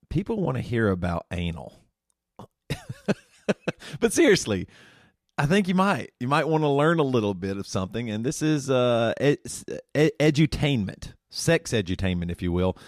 People want to hear about anal. but seriously, I think you might you might want to learn a little bit of something, and this is uh ed- ed- edutainment, sex edutainment, if you will.